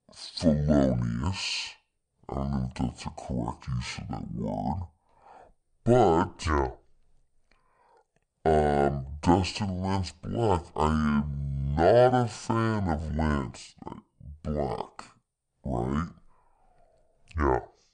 felonious i don't know if that's the correct use of that word but yeah um, dustin lance black i am not a fan of lance black right yeah